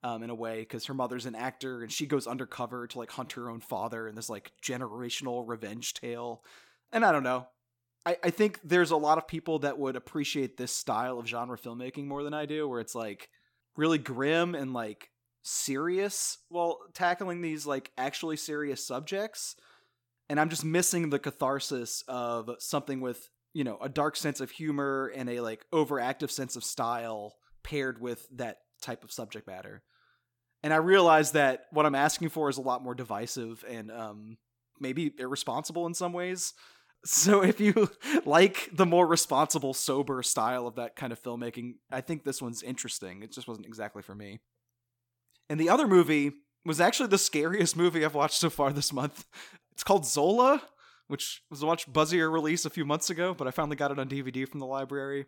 um, in a way because her mother's an actor and she goes undercover to like hunt her own father in this like generational revenge tale and i don't know i, I think there's a lot of people that would appreciate this style of genre filmmaking more than i do where it's like Really grim and like serious while tackling these like actually serious subjects. And I'm just missing the catharsis of something with, you know, a dark sense of humor and a like overactive sense of style paired with that type of subject matter. And I realize that what I'm asking for is a lot more divisive and um, maybe irresponsible in some ways. So if you like the more responsible sober style of that kind of filmmaking, I think this one's interesting. It just wasn't exactly for me. And the other movie was actually the scariest movie I've watched so far this month. It's called Zola, which was a much buzzier release a few months ago, but I finally got it on DVD from the library.